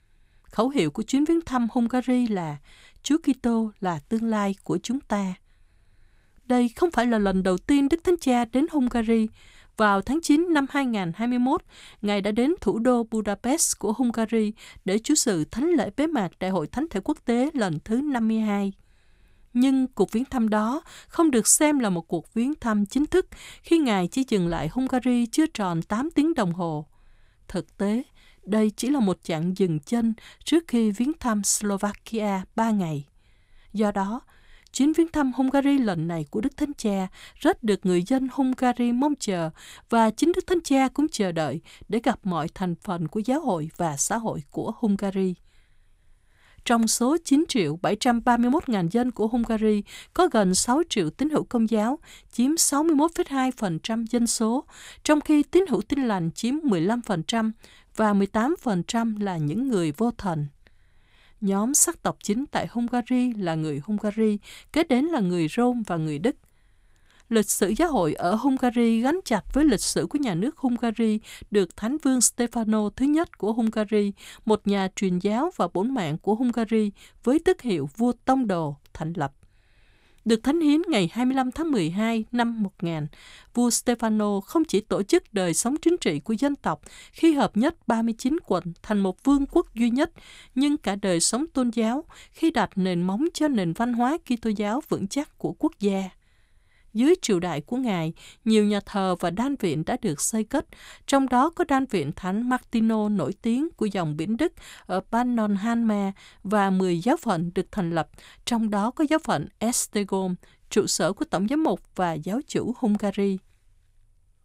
Khẩu hiệu của chuyến viếng thăm Hungary là Chúa Kitô là tương lai của chúng ta. Đây không phải là lần đầu tiên Đức Thánh Cha đến Hungary. Vào tháng 9 năm 2021, Ngài đã đến thủ đô Budapest của Hungary để chú sự thánh lễ bế mạc Đại hội Thánh thể quốc tế lần thứ 52. Nhưng cuộc viếng thăm đó không được xem là một cuộc viếng thăm chính thức khi Ngài chỉ dừng lại Hungary chưa tròn 8 tiếng đồng hồ. Thực tế, đây chỉ là một chặng dừng chân trước khi viếng thăm Slovakia 3 ngày. Do đó, chuyến viếng thăm Hungary lần này của Đức Thánh Cha rất được người dân Hungary mong chờ và chính Đức Thánh Cha cũng chờ đợi để gặp mọi thành phần của giáo hội và xã hội của Hungary. Trong số 9.731.000 dân của Hungary có gần 6 triệu tín hữu Công giáo chiếm 61,2% dân số, trong khi tín hữu Tin lành chiếm 15% và 18% là những người vô thần nhóm sắc tộc chính tại hungary là người hungary kế đến là người rome và người đức lịch sử giáo hội ở hungary gắn chặt với lịch sử của nhà nước hungary được thánh vương stefano thứ nhất của hungary một nhà truyền giáo và bốn mạng của hungary với tức hiệu vua tông đồ thành lập được thánh hiến ngày 25 tháng 12 năm 1000, vua Stefano không chỉ tổ chức đời sống chính trị của dân tộc khi hợp nhất 39 quận thành một vương quốc duy nhất, nhưng cả đời sống tôn giáo khi đặt nền móng cho nền văn hóa Kitô tô giáo vững chắc của quốc gia dưới triều đại của Ngài, nhiều nhà thờ và đan viện đã được xây cất, trong đó có đan viện Thánh Martino nổi tiếng của dòng biển Đức ở Pannon hanma và 10 giáo phận được thành lập, trong đó có giáo phận Estegom, trụ sở của Tổng giám mục và giáo chủ Hungary.